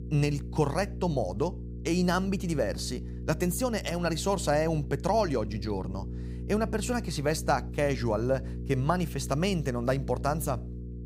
nel corretto modo e in ambiti diversi. L'attenzione è una risorsa, è un petrolio oggigiorno. E una persona che si vesta casual, che manifestamente non dà importanza